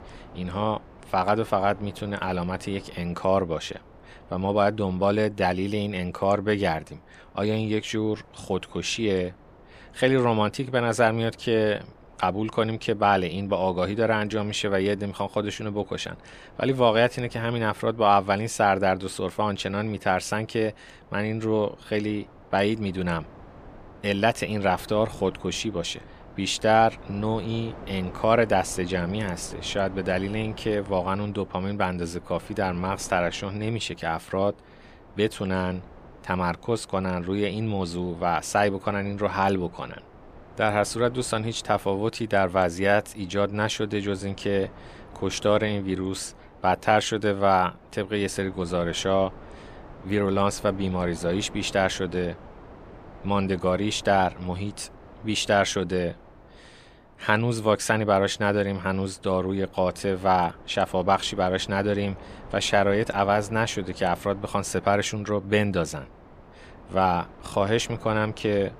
فقط و فقط میتونه علامت یک انکار باشه و ما باید دنبال دلیل این انکار بگردیم آیا این یک جور خودکشیه؟ خیلی رمانتیک به نظر میاد که قبول کنیم که بله این با آگاهی داره انجام میشه و یه میخوان خودشونو بکشن ولی واقعیت اینه که همین افراد با اولین سردرد و سرفه آنچنان میترسن که من این رو خیلی بعید میدونم علت این رفتار خودکشی باشه بیشتر نوعی انکار دست جمعی هسته شاید به دلیل اینکه واقعا اون دوپامین به اندازه کافی در مغز ترشون نمیشه که افراد بتونن تمرکز کنن روی این موضوع و سعی بکنن این رو حل بکنن در هر صورت دوستان هیچ تفاوتی در وضعیت ایجاد نشده جز اینکه کشتار این ویروس بدتر شده و طبق یه سری گزارش ها ویرولانس و بیماریزاییش بیشتر شده ماندگاریش در محیط بیشتر شده هنوز واکسنی براش نداریم هنوز داروی قاطع و شفابخشی براش نداریم و شرایط عوض نشده که افراد بخوان سپرشون رو بندازن و خواهش میکنم